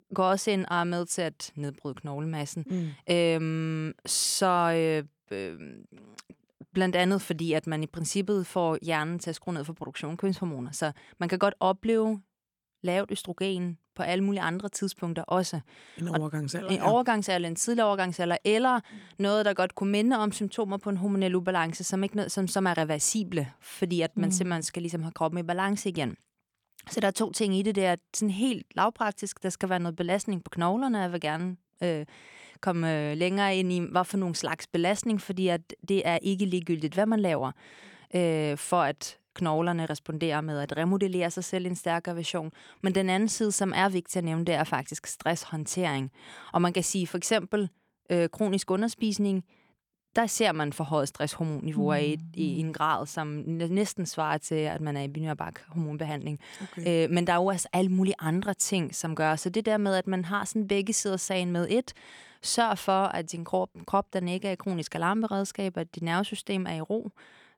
går også ind og er med til at nedbryde knoglemassen. Mm. Øhm, så øh, øh, blandt andet fordi, at man i princippet får hjernen til at skrue ned for produktion af kønshormoner. Så man kan godt opleve lavt østrogen på alle mulige andre tidspunkter også. En overgangsalder. En, overgangsalder ja. en tidlig overgangsalder, eller noget, der godt kunne minde om symptomer på en hormonel ubalance, som, ikke, som, som er reversible, fordi at mm. man simpelthen skal ligesom have kroppen i balance igen. Så der er to ting i det. Det er at sådan helt lavpraktisk. Der skal være noget belastning på knoglerne. Jeg vil gerne øh, komme længere ind i, hvad for nogle slags belastning, fordi at det er ikke ligegyldigt, hvad man laver, øh, for at knoglerne responderer med at remodellere sig selv i en stærkere version, men den anden side, som er vigtig at nævne, det er faktisk stresshåndtering. Og man kan sige, for eksempel øh, kronisk underspisning, der ser man forhøjet stresshormonniveauer mm. i, i en grad, som næsten svarer til, at man er i binær hormonbehandling. Okay. Øh, men der er jo også altså alle mulige andre ting, som gør, så det der med, at man har sådan begge sider sagen med et, sørg for, at din krop, krop, den ikke er i kronisk alarmberedskab, at dit nervesystem er i ro,